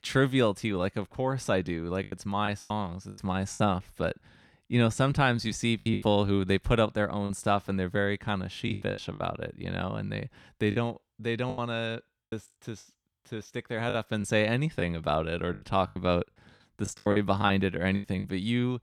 trivial to you like of course i do like it's my songs it's my stuff but you know sometimes you see people who they put up their own stuff and they're very kind of sheepish about it you know and they they don't they don't want to just to stick their head up and say anything about it or to talk about the story behind it or anything but you